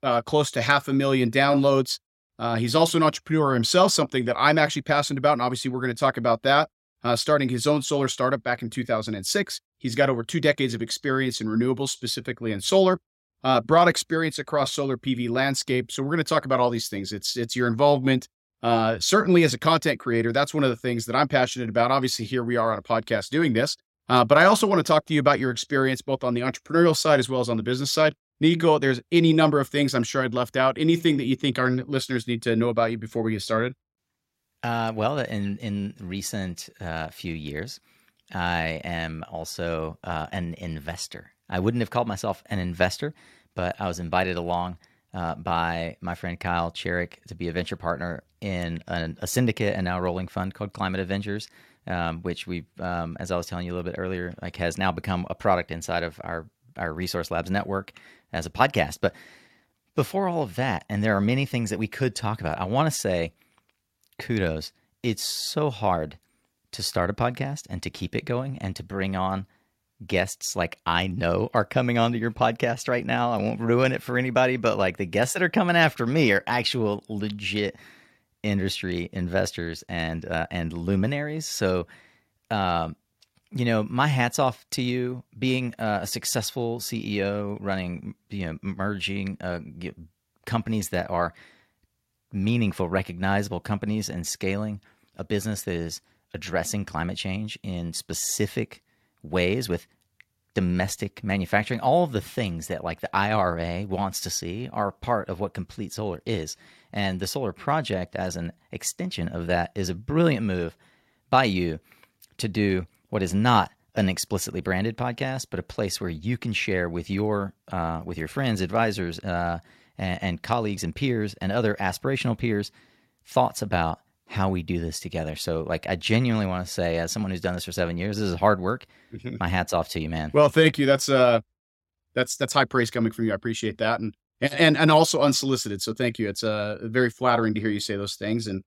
uh, close to half a million downloads uh, he's also an entrepreneur himself, something that I'm actually passionate about, and obviously we're going to talk about that. Uh, starting his own solar startup back in 2006, he's got over two decades of experience in renewables, specifically in solar. Uh, broad experience across solar PV landscape. So we're going to talk about all these things. It's it's your involvement, uh, certainly as a content creator. That's one of the things that I'm passionate about. Obviously here we are on a podcast doing this, uh, but I also want to talk to you about your experience both on the entrepreneurial side as well as on the business side. Nico, there's any number of things I'm sure I'd left out anything that you think our listeners need to know about you before we get started uh, well in in recent uh, few years I am also uh, an investor I wouldn't have called myself an investor but I was invited along uh, by my friend Kyle cherick to be a venture partner in a, a syndicate and now rolling fund called climate Avengers um, which we um, as I was telling you a little bit earlier like has now become a product inside of our our Resource Labs network as a podcast, but before all of that, and there are many things that we could talk about. I want to say kudos! It's so hard to start a podcast and to keep it going, and to bring on guests like I know are coming onto your podcast right now. I won't ruin it for anybody, but like the guests that are coming after me are actual legit industry investors and uh, and luminaries. So. um, you know, my hat's off to you being a successful CEO, running, you know, merging uh, you know, companies that are meaningful, recognizable companies and scaling a business that is addressing climate change in specific ways with domestic manufacturing. All of the things that, like, the IRA wants to see are part of what Complete Solar is. And the Solar Project, as an extension of that, is a brilliant move by you to do. What is not an explicitly branded podcast, but a place where you can share with your uh, with your friends, advisors, uh, and, and colleagues and peers and other aspirational peers thoughts about how we do this together. So, like, I genuinely want to say, as someone who's done this for seven years, this is hard work. My hats off to you, man. Well, thank you. That's uh, that's that's high praise coming from you. I appreciate that, and and and also unsolicited. So, thank you. It's a uh, very flattering to hear you say those things, and